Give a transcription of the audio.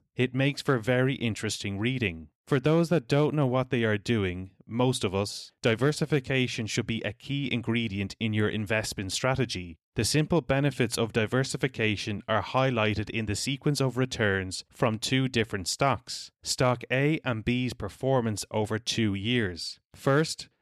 It makes for very interesting reading. For those that don't know what they are doing, most of us, diversification should be a key ingredient in your investment strategy. The simple benefits of diversification are highlighted in the sequence of returns from two different stocks, stock A and B's performance over 2 years. First,